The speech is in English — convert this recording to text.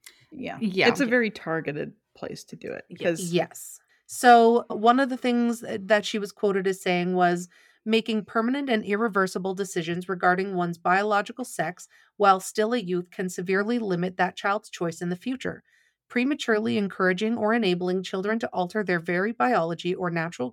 yeah yeah it's a very targeted Place to do it because, yes. So, one of the things that she was quoted as saying was making permanent and irreversible decisions regarding one's biological sex while still a youth can severely limit that child's choice in the future. Prematurely encouraging or enabling children to alter their very biology or natural